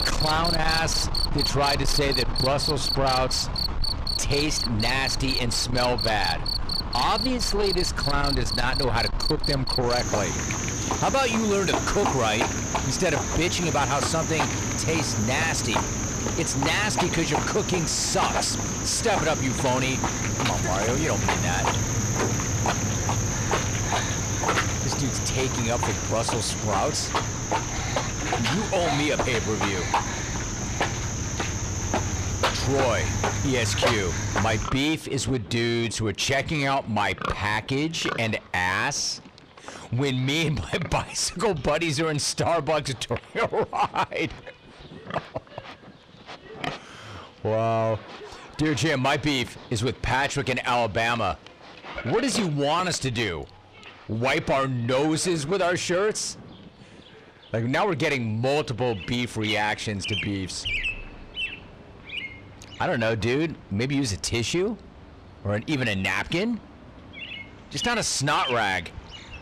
clown ass that tried to say that Brussels sprouts taste nasty and smell bad. Obviously, this clown does not know how to cook them correctly. How about you learn to cook right instead of bitching about how something tastes nasty? It's nasty because your cooking sucks. Step it up, you phony. Come on, Mario. You don't mean that. This dude's taking up for Brussels sprouts. Dude, you owe me a pay-per-view. Troy ESQ, my beef is with dudes who are checking out my package and ass when me and my bicycle buddies are in Starbucks during a ride. wow. Dear Jim, my beef is with Patrick in Alabama. What does he want us to do? Wipe our noses with our shirts? Like, now we're getting multiple beef reactions to beefs. I don't know, dude. Maybe use a tissue or even a napkin. Just not a snot rag